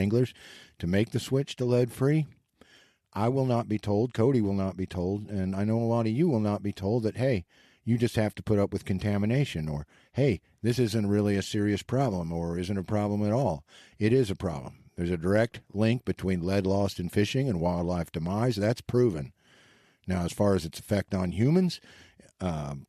to make the switch to lead free I will not be told, Cody will not be told, and I know a lot of you will not be told that, "Hey, you just have to put up with contamination," or, "Hey, this isn't really a serious problem, or isn't a problem at all. It is a problem. There's a direct link between lead lost in fishing and wildlife demise. that's proven. Now, as far as its effect on humans, uh,